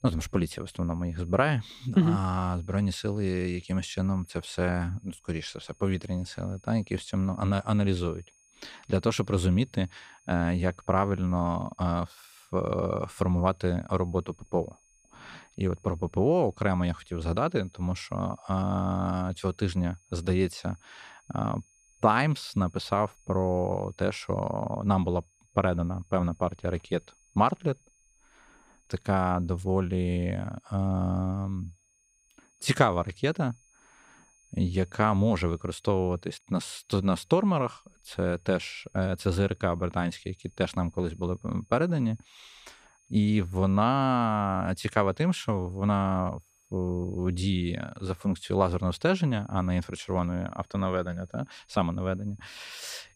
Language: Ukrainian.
Ну там ж поліція в основному їх збирає. Mm-hmm. А збройні сили якимось чином це все, скоріше, все повітряні сили, та які все, ну, аналізують для того, щоб розуміти, як правильно формувати роботу ППО. І от Про ППО окремо я хотів згадати, тому що е- цього тижня, здається, Times написав про те, що нам була передана певна партія ракет Мартлет. Така доволі е- цікава ракета, яка може використовуватись на стормерах. На це теж е- це ЗРК британські, які теж нам колись були передані. І вона цікава тим, що вона діє за функцією лазерного стеження, а не інфрачервоної автонаведення, та самонаведення.